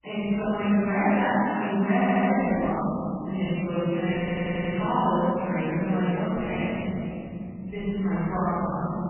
And so when I read that, when I read the book initially and I saw those traits, I'm like, okay, this is my problem.